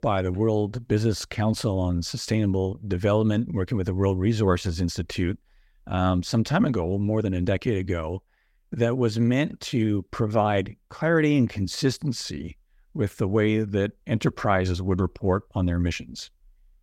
by the World Business Council on Sustainable Development, working with the World Resources Institute. Um, some time ago, more than a decade ago, that was meant to provide clarity and consistency with the way that enterprises would report on their missions.